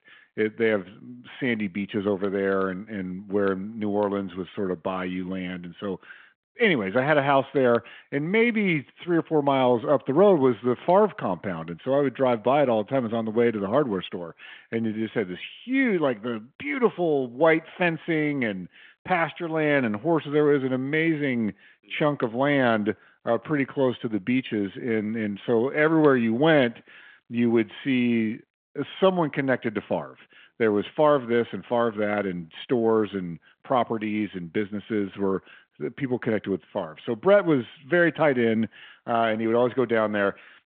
it, they have sandy beaches over there, and and where New Orleans was sort of bayou land, and so anyways i had a house there and maybe three or four miles up the road was the farv compound and so i would drive by it all the time i was on the way to the hardware store and you just had this huge like the beautiful white fencing and pasture land and horses there was an amazing chunk of land uh, pretty close to the beaches and, and so everywhere you went you would see Someone connected to Farv. There was Farv this and Farv that, and stores and properties and businesses were people connected with Farv. So Brett was very tied in uh, and he would always go down there.